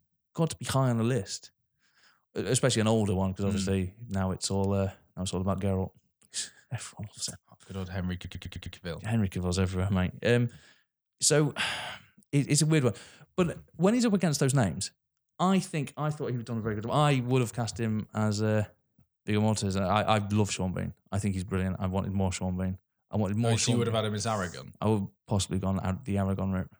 got to be high on the list. Especially an older one, because obviously mm. now it's all uh, now it's all about Geralt. Everyone loves him. Good old Henry Cavill. Henry Cavill's everywhere, mate. Um, so it, it's a weird one. But when he's up against those names, I think I thought he would have done a very good job. I would have cast him as uh, Bigger and I, I love Sean Bean. I think he's brilliant. I wanted more Sean Bean. I wanted more oh, Sean Or she would have Bean. had him as Aragon. I would have possibly gone out the Aragon route.